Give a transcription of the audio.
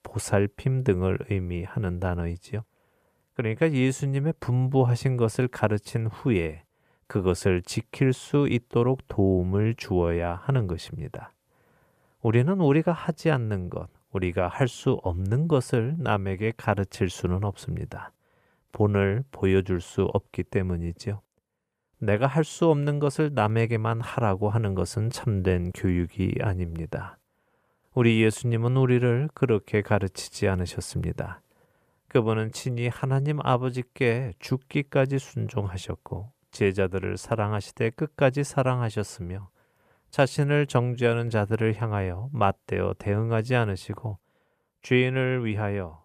보살핌 등을 의미하는 단어이지요. 그러니까 예수님의 분부하신 것을 가르친 후에 그것을 지킬 수 있도록 도움을 주어야 하는 것입니다. 우리는 우리가 하지 않는 것, 우리가 할수 없는 것을 남에게 가르칠 수는 없습니다. 본을 보여줄 수 없기 때문이죠. 내가 할수 없는 것을 남에게만 하라고 하는 것은 참된 교육이 아닙니다. 우리 예수님은 우리를 그렇게 가르치지 않으셨습니다. 그분은 친히 하나님 아버지께 죽기까지 순종하셨고 제자들을 사랑하시되 끝까지 사랑하셨으며 자신을 정죄하는 자들을 향하여 맞대어 대응하지 않으시고 주인을 위하여